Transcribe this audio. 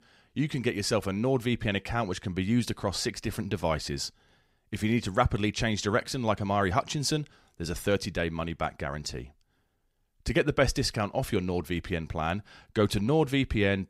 you can get yourself a NordVPN account which can be used across six different devices. If you need to rapidly change direction like Amari Hutchinson, there's a 30 day money back guarantee. To get the best discount off your NordVPN plan, go to